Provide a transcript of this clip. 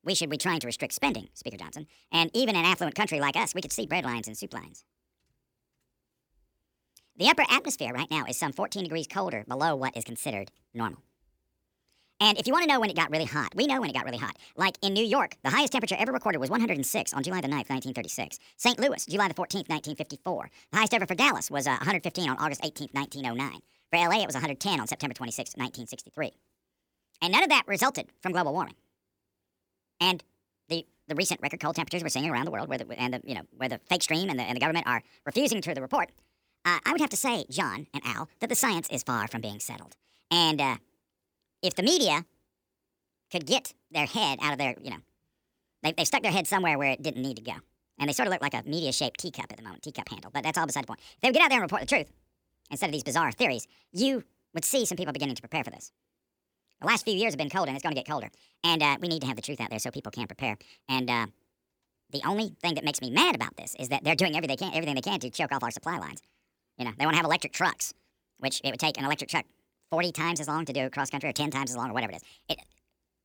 we should be trying to restrict spending speaker johnson and even in an affluent country like us we could see bread lines and soup lines the upper atmosphere right now is some 14 degrees colder below what is considered normal and if you want to know when it got really hot, we know when it got really hot. Like in New York, the highest temperature ever recorded was 106 on July the 9th, 1936. St. Louis, July the 14th, 1954. The highest ever for Dallas was uh, 115 on August 18th, 1909. For LA, it was 110 on September 26, 1963. And none of that resulted from global warming. And the the recent record cold temperatures we're seeing around the world, where the, and the you know where the fake stream and the and the government are refusing to the report, uh, I would have to say John and Al that the science is far from being settled, and uh, if the media could get their head out of their you know they've, they've stuck their head somewhere where it didn't need to go. And they sort of look like a media shaped teacup at the moment, teacup handle. But that's all beside the point. If they would get out there and report the truth instead of these bizarre theories, you would see some people beginning to prepare for this. The last few years have been cold and it's going to get colder. And uh, we need to have the truth out there so people can prepare. And uh, the only thing that makes me mad about this is that they're doing every they can, everything they can to choke off our supply lines. You know, they want to have electric trucks, which it would take an electric truck 40 times as long to do cross country or 10 times as long or whatever it is. it